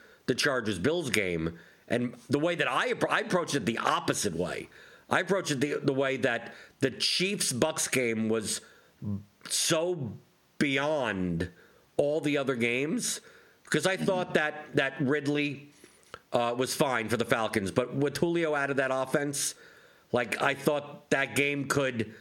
the Chargers Bills game, and the way that I I approached it the opposite way, I approached it the the way that the Chiefs Bucks game was so beyond all the other games because I mm-hmm. thought that that Ridley. Uh, was fine for the Falcons, but with Julio out of that offense, like I thought that game could